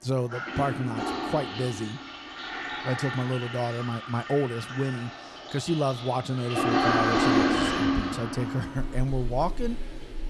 So the parking lot's quite busy. I took my little daughter, my my oldest, Winnie, because she loves watching Otis in the car, and she likes just helping. So I take her, and we're walking.